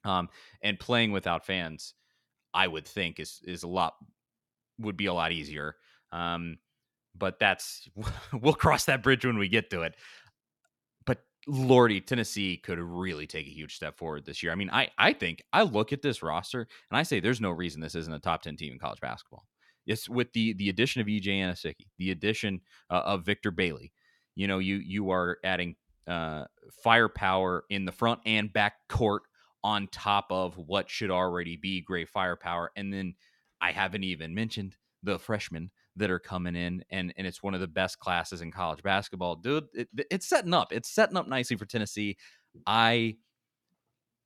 Um, and playing without fans, I would think is is a lot would be a lot easier. Um, but that's, we'll cross that bridge when we get to it. But Lordy, Tennessee could really take a huge step forward this year. I mean, I, I think I look at this roster and I say there's no reason this isn't a top 10 team in college basketball. It's with the, the addition of EJ Anasicki, the addition uh, of Victor Bailey. You know, you, you are adding uh, firepower in the front and back court on top of what should already be great firepower. And then I haven't even mentioned the freshman that are coming in and, and it's one of the best classes in college basketball. Dude, it, it's setting up. It's setting up nicely for Tennessee. I